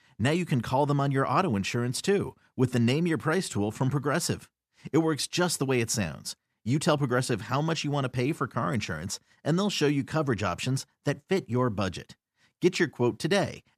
Now you can call them on your auto insurance too with the Name Your Price tool from Progressive. It works just the way it sounds. You tell Progressive how much you want to pay for car insurance, and they'll show you coverage options that fit your budget. Get your quote today